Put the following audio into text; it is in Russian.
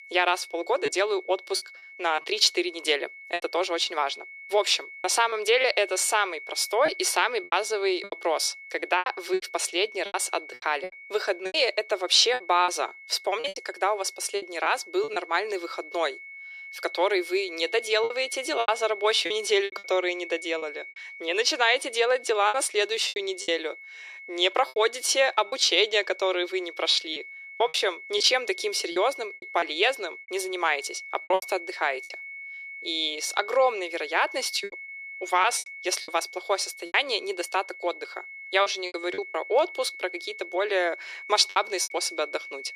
Я раз в полгода делаю отпуск на 3-4 недели. Это тоже очень важно. В общем, на самом деле это самый простой и самый базовый вопрос. Когда вы в последний раз отдыхали? Выходные — это вообще база. Вспомните, когда у вас последний раз был нормальный выходной в которой вы не доделываете дела за рабочую неделю, которые не доделали. Не начинаете делать дела на следующую неделю. Не проходите обучение, которое вы не прошли. В общем, ничем таким серьезным и полезным не занимаетесь, а просто отдыхаете. И с огромной вероятностью у вас, если у вас плохое состояние, недостаток отдыха. Я уже не говорю про отпуск, про какие-то более масштабные способы